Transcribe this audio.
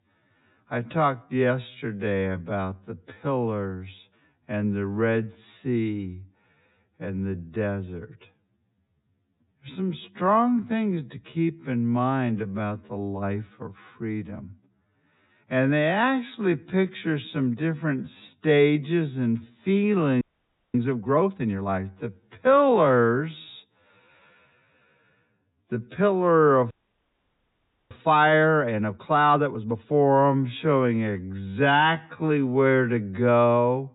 I talked yesterday about the pillars and the Red Sea and the desert. There's some strong things to keep in mind about the life of freedom. And they actually picture some different stages and feelings of growth in your life. The pillars, the pillar of fire and of cloud that was before him showing exactly where to go,